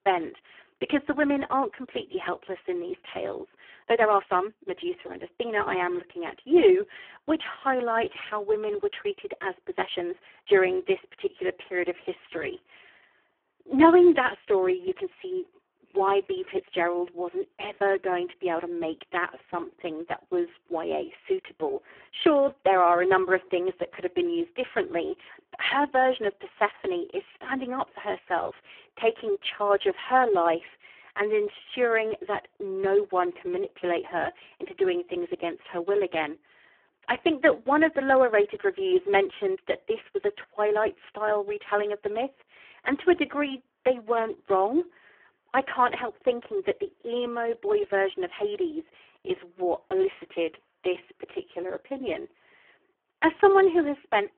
bent, because the women aren't completely helpless in these tales, though there are some, Medusa and Athena, I am looking at you, which highlight how women were treated as possessions during this particular period of history. Knowing that story, you can see. Why B. Fitzgerald wasn't ever going to be able to make that something that was YA suitable. Sure, there are a number of things that could have been used differently, but her version of Persephone is standing up for herself, taking charge of her life, and ensuring that no one can manipulate her into doing things against her will again. I think that one of the lower rated reviews mentioned that this was a Twilight style retelling of the myth, and to a degree they weren't wrong. I can't help thinking that the emo boy version of Hades is what elicited this particular opinion. As someone who has spent